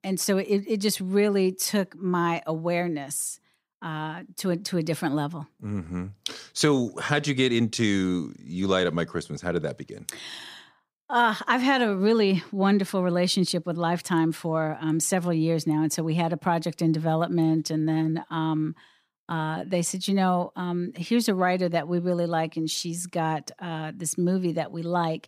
and so it, it just really took my awareness uh, to a to a different level hmm so how'd you get into you light up my christmas how did that begin uh, i've had a really wonderful relationship with lifetime for um, several years now and so we had a project in development and then um uh, they said, you know, um, here's a writer that we really like, and she's got uh, this movie that we like.